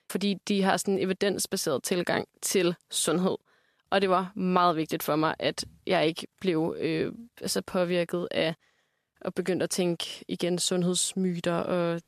fordi de har sådan en evidensbaseret tilgang til sundhed. Og det var meget vigtigt for mig at jeg ikke blev øh, så påvirket af og begyndte at tænke igen sundhedsmyter og